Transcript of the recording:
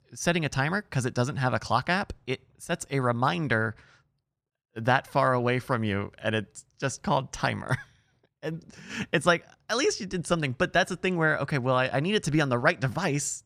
setting a timer, because it doesn't have a clock app, it sets a reminder that far away from you, and it's just called timer. And it's like, at least you did something. But that's a thing where, okay, well, I, I need it to be on the right device